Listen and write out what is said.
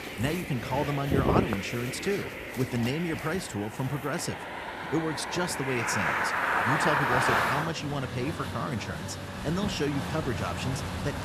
Now you can call them on your auto insurance too with the Name Your Price tool from Progressive. It works just the way it sounds. You tell Progressive how much you want to pay for car insurance, and they'll show you coverage options that